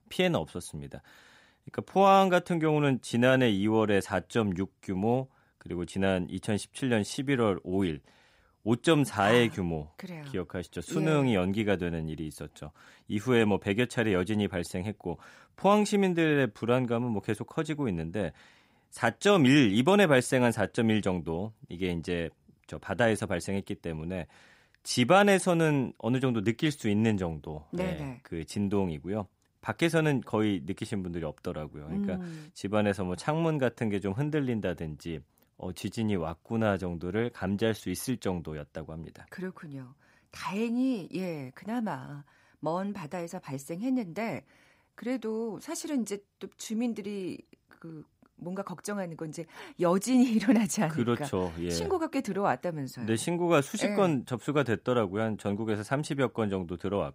피해는 없었습니다. 그러니까 포항 같은 경우는 지난해 2월에 4.6 규모 그리고 지난 2017년 11월 5일 5.4의 아, 규모. 그래요. 기억하시죠? 수능이 연기가 되는 일이 있었죠. 예. 이후에 뭐 100여 차례 여진이 발생했고, 포항 시민들의 불안감은 뭐 계속 커지고 있는데, 4.1, 이번에 발생한 4.1 정도, 이게 이제 저 바다에서 발생했기 때문에, 집 안에서는 어느 정도 느낄 수 있는 정도. 네. 그 진동이고요. 밖에서는 거의 느끼신 분들이 없더라고요. 그러니까 음. 집 안에서 뭐 창문 같은 게좀 흔들린다든지, 어, 지진이 왔구나 정도를 감지할 수 있을 정도였다고 합니다. 그렇군요. 다행히 예 그나마 먼 바다에서 발생했는데 그래도 사실은 이제 또 주민들이 그 뭔가 걱정하는 건이 여진이 일어나지 않그렇까신고가꽤 예. 들어왔다면서요. 네, 신고가 수십 건 예. 접수가 됐더라고요. 한 전국에서 30여 건 정도